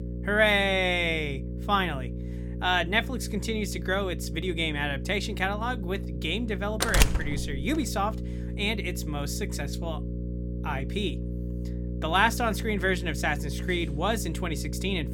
Hooray! Finally, uh, Netflix continues to grow its video game adaptation catalog with game developer and producer Ubisoft and its most successful IP. The last on-screen version of Assassin's Creed was in 2016 and